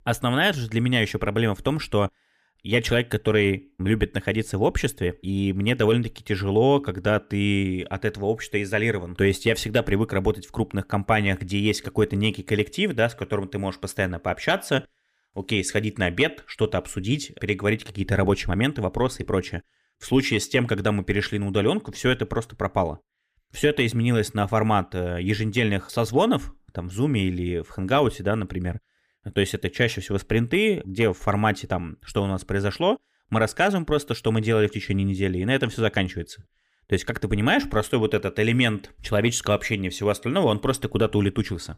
Основная же для меня еще проблема в том, что я человек, который любит находиться в обществе, и мне довольно-таки тяжело, когда ты от этого общества изолирован. То есть я всегда привык работать в крупных компаниях, где есть какой-то некий коллектив, да, с которым ты можешь постоянно пообщаться, окей, okay, сходить на обед, что-то обсудить, переговорить какие-то рабочие моменты, вопросы и прочее. В случае с тем, когда мы перешли на удаленку, все это просто пропало. Все это изменилось на формат еженедельных созвонов, там, в Zoom или в Hangout, да, например. То есть это чаще всего спринты, где в формате там, что у нас произошло, мы рассказываем просто, что мы делали в течение недели, и на этом все заканчивается. То есть, как ты понимаешь, простой вот этот элемент человеческого общения и всего остального, он просто куда-то улетучился.